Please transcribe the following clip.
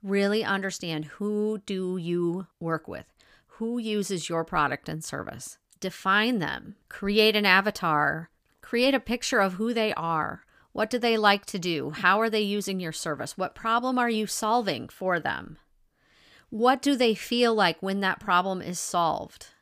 really understand who do you work with who uses your product and service define them create an avatar create a picture of who they are what do they like to do how are they using your service what problem are you solving for them what do they feel like when that problem is solved?